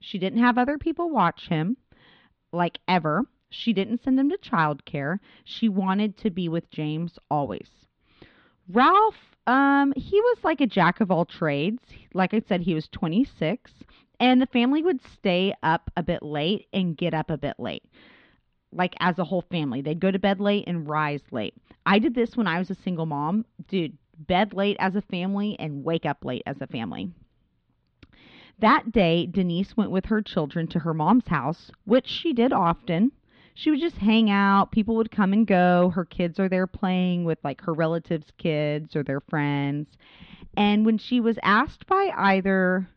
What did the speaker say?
She didn't have other people watch him like ever. She didn't send him to childcare. She wanted to be with James always. Ralph, um, he was like a jack-of-all-trades. Like I said he was 26. And the family would stay up a bit late and get up a bit late. Like as a whole family, they'd go to bed late and rise late. I did this when I was a single mom. Dude, bed late as a family and wake up late as a family. That day, Denise went with her children to her mom's house, which she did often. She would just hang out. People would come and go. Her kids are there playing with like her relatives' kids or their friends. And when she was asked by either.